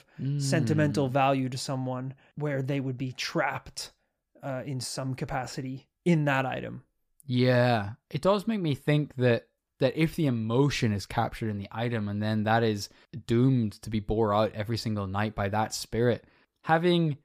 mm. sentimental value to someone where they would be trapped uh, in some capacity in that item. Yeah, it does make me think that that if the emotion is captured in the item, and then that is doomed to be bore out every single night by that spirit, having.